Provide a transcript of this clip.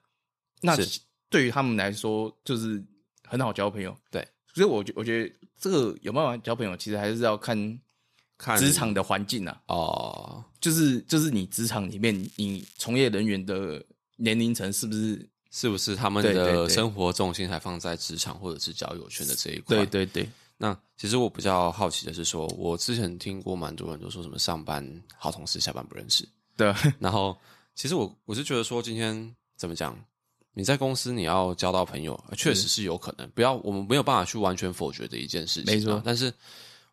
。嗯、那对于他们来说，就是很好交朋友。对，所以我觉我觉得这个有办法交朋友，其实还是要看看职场的环境啊。哦，就是就是你职场里面你从业人员的年龄层是不是是不是他们的生活重心还放在职场或者是交友圈的这一块？对对对。那其实我比较好奇的是说，说我之前听过蛮多人都说什么上班好同事，下班不认识。对，然后其实我我是觉得说，今天怎么讲？你在公司你要交到朋友，呃、确实是有可能，不要我们没有办法去完全否决的一件事情、啊。没错，但是